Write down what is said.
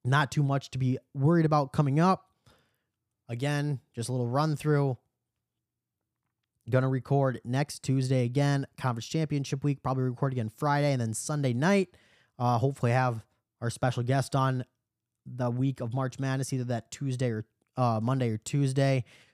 not too much to be worried about coming up again, just a little run through. gonna record next Tuesday again conference championship week probably record again Friday and then Sunday night. Uh, hopefully, have our special guest on the week of March Madness, either that Tuesday or uh, Monday or Tuesday.